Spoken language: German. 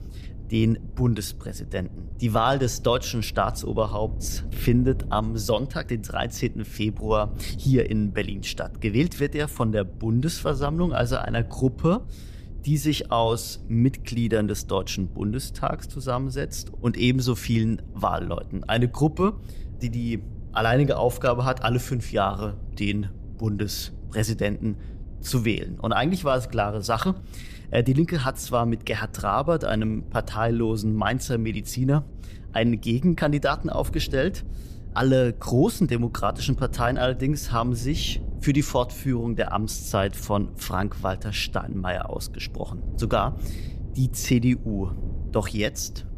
den Bundespräsidenten. Die Wahl des deutschen Staatsoberhaupts findet am Sonntag, den 13. Februar hier in Berlin statt. Gewählt wird er von der Bundesversammlung, also einer Gruppe, die sich aus Mitgliedern des Deutschen Bundestags zusammensetzt und ebenso vielen Wahlleuten. Eine Gruppe, die die alleinige Aufgabe hat, alle fünf Jahre den Bundespräsidenten Zu wählen. Und eigentlich war es klare Sache. Die Linke hat zwar mit Gerhard Trabert, einem parteilosen Mainzer Mediziner, einen Gegenkandidaten aufgestellt. Alle großen demokratischen Parteien allerdings haben sich für die Fortführung der Amtszeit von Frank-Walter Steinmeier ausgesprochen. Sogar die CDU. Doch jetzt